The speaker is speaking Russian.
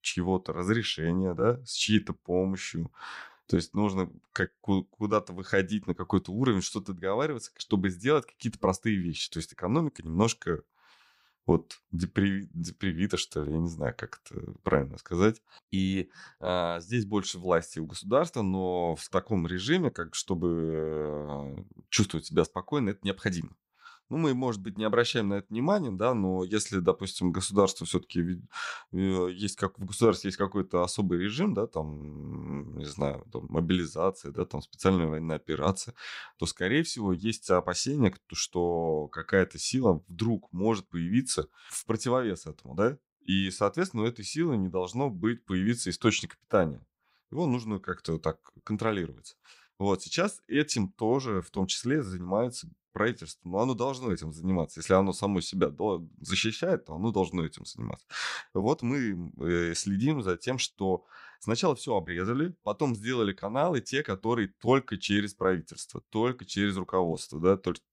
чьего-то разрешения, да, с чьей-то помощью. То есть нужно как куда-то выходить на какой-то уровень, что-то договариваться, чтобы сделать какие-то простые вещи. То есть экономика немножко... Вот депри... депривита что ли, я не знаю, как это правильно сказать. И э, здесь больше власти у государства, но в таком режиме, как чтобы чувствовать себя спокойно, это необходимо. Ну, мы, может быть, не обращаем на это внимания, да, но если, допустим, государство все-таки есть как в государстве есть какой-то особый режим, да, там, не знаю, там мобилизация, да, там специальная военная операция, то, скорее всего, есть опасения, что какая-то сила вдруг может появиться в противовес этому, да. И, соответственно, у этой силы не должно быть появиться источник питания. Его нужно как-то так контролировать. Вот сейчас этим тоже в том числе занимаются но оно должно этим заниматься если оно само себя защищает то оно должно этим заниматься вот мы следим за тем что сначала все обрезали потом сделали каналы те которые только через правительство только через руководство да только